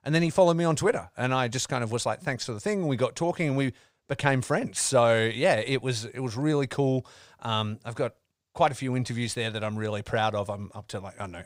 And then he followed me on Twitter, and I just kind of was like, "Thanks for the thing." We got talking, and we became friends. So yeah, it was it was really cool. Um, I've got quite a few interviews there that I'm really proud of. I'm up to like I don't know